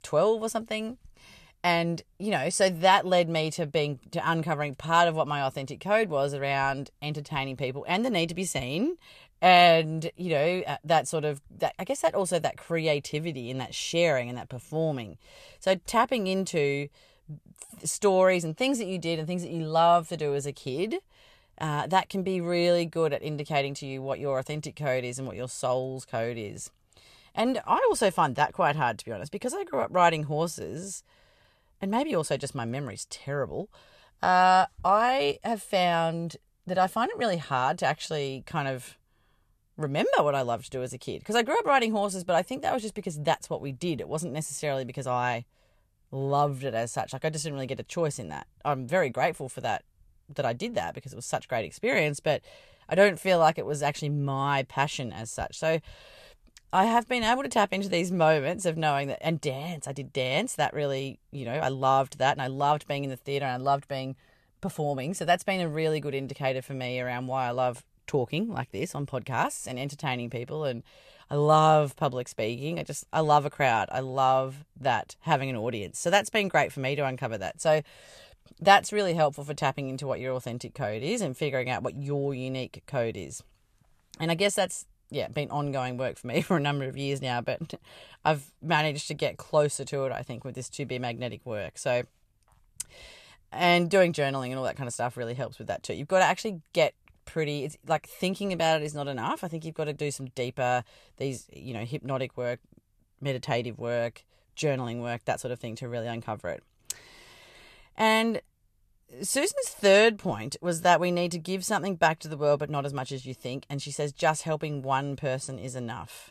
twelve or something. And you know, so that led me to being to uncovering part of what my authentic code was around entertaining people and the need to be seen, and you know that sort of that. I guess that also that creativity and that sharing and that performing. So tapping into stories and things that you did and things that you love to do as a kid, uh, that can be really good at indicating to you what your authentic code is and what your soul's code is. And I also find that quite hard to be honest, because I grew up riding horses. And maybe also just my memory's terrible. Uh, I have found that I find it really hard to actually kind of remember what I loved to do as a kid. Because I grew up riding horses, but I think that was just because that's what we did. It wasn't necessarily because I loved it as such. Like I just didn't really get a choice in that. I'm very grateful for that, that I did that because it was such a great experience, but I don't feel like it was actually my passion as such. So. I have been able to tap into these moments of knowing that and dance. I did dance. That really, you know, I loved that and I loved being in the theatre and I loved being performing. So that's been a really good indicator for me around why I love talking like this on podcasts and entertaining people. And I love public speaking. I just, I love a crowd. I love that having an audience. So that's been great for me to uncover that. So that's really helpful for tapping into what your authentic code is and figuring out what your unique code is. And I guess that's. Yeah, been ongoing work for me for a number of years now, but I've managed to get closer to it, I think, with this to be magnetic work. So and doing journaling and all that kind of stuff really helps with that too. You've got to actually get pretty it's like thinking about it is not enough. I think you've got to do some deeper these, you know, hypnotic work, meditative work, journaling work, that sort of thing to really uncover it. And Susan's third point was that we need to give something back to the world, but not as much as you think. And she says, just helping one person is enough.